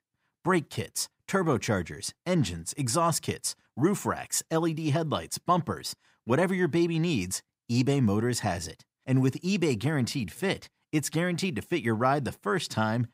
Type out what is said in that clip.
Brake kits, turbochargers, engines, exhaust kits, roof racks, LED headlights, bumpers, whatever your baby needs, eBay Motors has it. And with eBay Guaranteed Fit, it's guaranteed to fit your ride the first time,